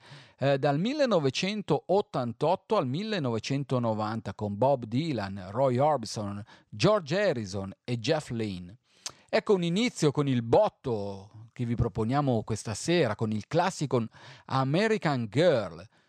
dal 1988 al 1990 con Bob Dylan, Roy Orbison, George Harrison e Jeff Lynne. Ecco un inizio con il botto che vi proponiamo questa sera, con il classico American Girl.